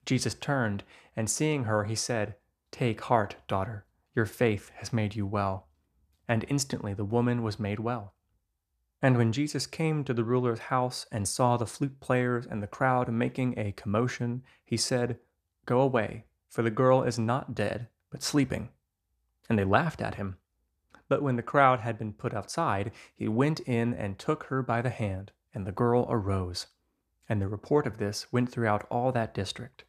Jesus turned, and seeing her, he said, Take heart, daughter, your faith has made you well. And instantly the woman was made well. And when Jesus came to the ruler's house and saw the flute players and the crowd making a commotion, he said, Go away. For the girl is not dead, but sleeping. And they laughed at him. But when the crowd had been put outside, he went in and took her by the hand, and the girl arose. And the report of this went throughout all that district.